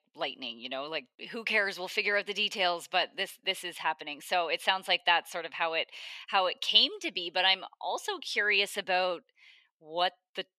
lightning, you know, like who cares? We'll figure out the details, but this this is happening. So it sounds like that's sort of how it how it came to be. But I'm also curious about what the